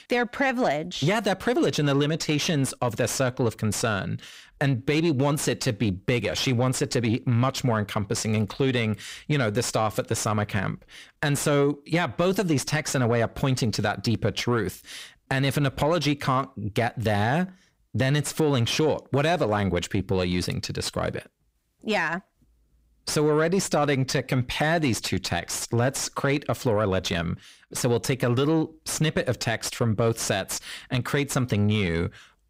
Their privilege. Yeah, their privilege and the limitations of their circle of concern. And Baby wants it to be bigger. She wants it to be much more encompassing, including, you know, the staff at the summer camp. And so, yeah, both of these texts, in a way, are pointing to that deeper truth. And if an apology can't get there, then it's falling short, whatever language people are using to describe it. Yeah. So we're already starting to compare these two texts. Let's create a florilegium. So we'll take a little snippet of text from both sets and create something new.